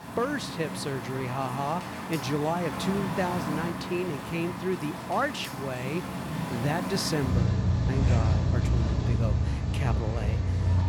first hip surgery, haha, in July of 2019 and came through the archway that December. Thank God. Archway with a big O, capital A.